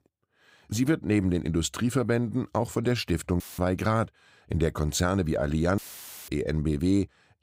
Sie wird neben den Industrieverbänden auch von der Stiftung 2Grad, in der Konzerne wie Allianz ENBW